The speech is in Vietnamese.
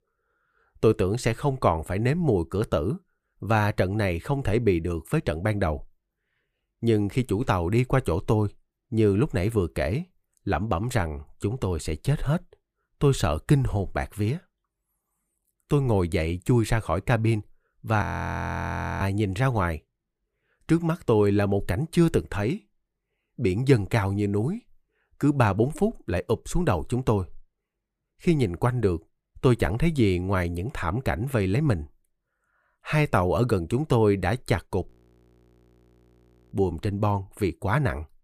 tôi tưởng sẽ không còn phải nếm mùi cửa tử và trận này không thể bị được với trận ban đầu nhưng khi chủ tàu đi qua chỗ tôi như lúc nãy vừa kể lẩm bẩm rằng chúng tôi sẽ chết hết tôi sợ kinh hồn bạc vía tôi ngồi dậy chui ra khỏi cabin và nhìn ra ngoài trước mắt tôi là một cảnh chưa từng thấy biển dâng cao như núi cứ ba bốn phút lại ụp xuống đầu chúng tôi khi nhìn quanh được tôi chẳng thấy gì ngoài những thảm cảnh vây lấy mình hai tàu ở gần chúng tôi đã chặt cột buồm trên bon vì quá nặng